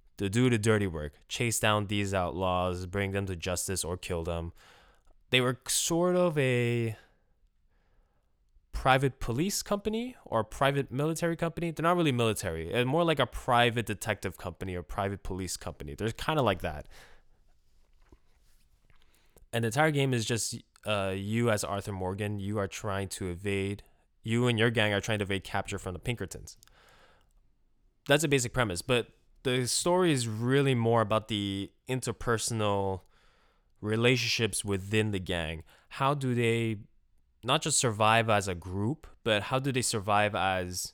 to do the dirty work, chase down these outlaws, bring them to justice or kill them. They were sort of a private police company or private military company. They're not really military. They're more like a private detective company or private police company. They're kind of like that. And the entire game is just uh, you as Arthur Morgan, you are trying to evade you and your gang are trying to evade capture from the pinkertons. that's a basic premise, but the story is really more about the interpersonal relationships within the gang. how do they not just survive as a group, but how do they survive as